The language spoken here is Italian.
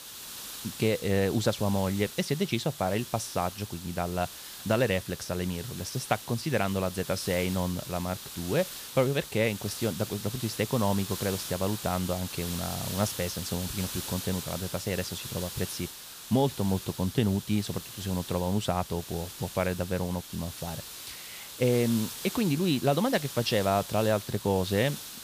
che eh, usa sua moglie e si è deciso a fare il passaggio quindi dal, dalle reflex alle mirrorless sta considerando la z6 non la mark 2 proprio perché in question, da, dal punto di vista economico credo stia valutando anche una, una spesa insomma un pochino più contenuta la z6 adesso si trova a prezzi molto molto contenuti soprattutto se uno trova un usato può, può fare davvero un ottimo affare e, e quindi lui la domanda che faceva tra le altre cose